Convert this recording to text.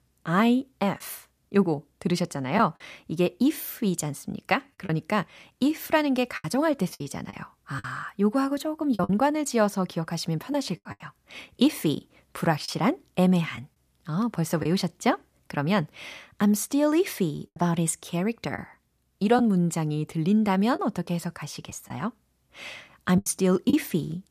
if 요거 들으셨잖아요. 이게 if이지 않습니까? 그러니까 if라는 게 가정할 때 쓰이잖아요. 아 요거하고 조금 연관을 지어서 기억하시면 편하실 거예요. Ify 불확실한 애매한. 어 벌써 외우셨죠? 그러면 I'm still ify about his character 이런 문장이 들린다면 어떻게 해석하시겠어요? I'm still ify